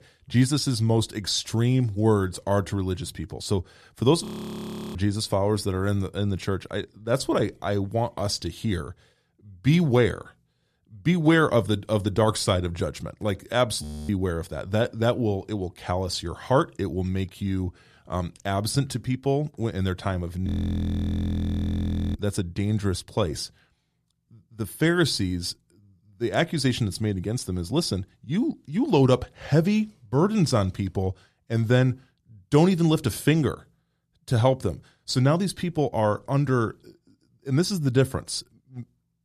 Jesus's most extreme words are to religious people so for those of jesus followers that are in the in the church i that's what i, I want us to hear beware Beware of the of the dark side of judgment. Like, absolutely, beware of that. That that will it will callous your heart. It will make you um absent to people in their time of need. that's a dangerous place. The Pharisees, the accusation that's made against them is: Listen, you you load up heavy burdens on people, and then don't even lift a finger to help them. So now these people are under, and this is the difference